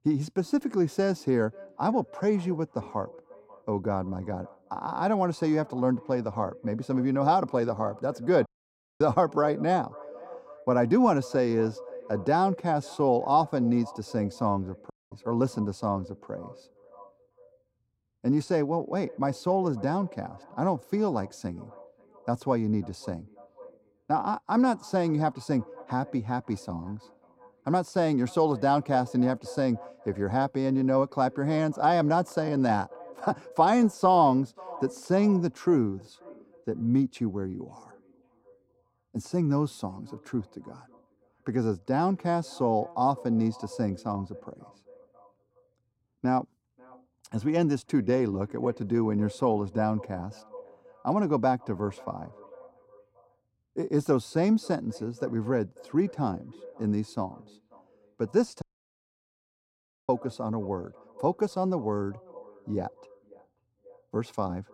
He specifically says here, "I will praise you with the harp, O God, my God." I don't want to say you have to learn to play the harp. Maybe some of you know how to play the harp. That's good. the harp right now. What I do want to say is a downcast soul often needs to sing songs of praise or listen to songs of praise. And you say, well, wait, my soul is downcast. I don't feel like singing. That's why you need to sing. Now, I, I'm not saying you have to sing happy, happy songs. I'm not saying your soul is downcast and you have to sing, if you're happy and you know it, clap your hands. I am not saying that. Find songs that sing the truths that meet you where you are. And sing those songs of truth to God. Because a downcast soul often needs to sing songs of praise. Now, as we end this two day look at what to do when your soul is downcast, I want to go back to verse five. It's those same sentences that we've read three times in these Psalms. But this time, focus on a word. Focus on the word yet. Verse five